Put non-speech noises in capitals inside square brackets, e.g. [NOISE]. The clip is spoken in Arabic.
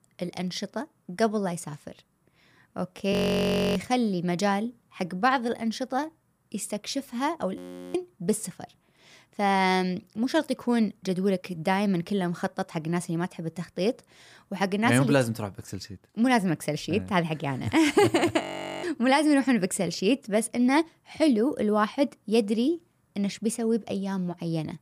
الأنشطة قبل لا يسافر أوكي ويخلي مجال حق بعض الأنشطة يستكشفها أو الأماكن بالسفر فمو شرط يكون جدولك دائما كله مخطط حق الناس اللي ما تحب التخطيط وحق الناس يعني أيوة مو لازم تروح بيكسل شيت مو لازم اكسل شيت [APPLAUSE] هذا [هاي] حقي انا [APPLAUSE] مو لازم يروحون بيكسل شيت بس انه حلو الواحد يدري انه ايش بيسوي بايام معينه